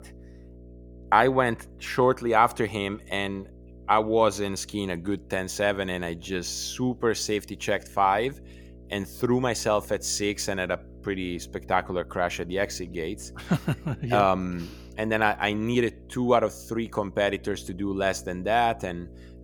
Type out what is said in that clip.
I went shortly after him and I was in skiing a good ten seven and I just super safety checked five, and threw myself at six and had a pretty spectacular crash at the exit gates. yeah. um, and then I, I needed two out of three competitors to do less than that and.